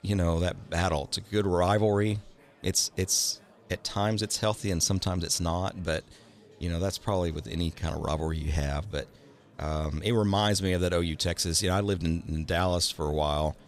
you know, that battle. It's a good rivalry. It's, it's, at times it's healthy and sometimes it's not, but, you know, that's probably with any kind of rivalry you have. But, um, it reminds me of that OU Texas. You know, I lived in, in Dallas for a while,